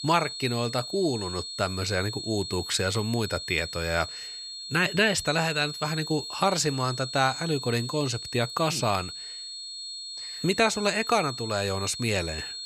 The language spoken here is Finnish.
Markkinoilta kuulunut tämmöisiä niin kuin uutuuksia ja on muita tietoja. Näistä lähdetään nyt vähän niin kuin harsimaan tätä älykodin konseptia kasaan. Mitä sulle ekana tulee Joonas, mieleen